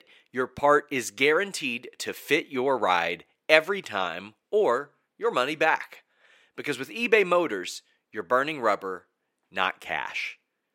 your part is guaranteed to fit your ride every time or your money back. Because with eBay Motors, you're burning rubber, not cash.